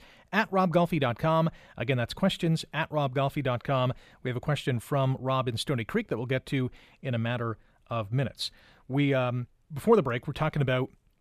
at RobGolfy.com. Again, that's questions at RobGolfy.com. We have a question from Rob in Stony Creek that we'll get to in a matter of minutes. We, um, before the break, we're talking about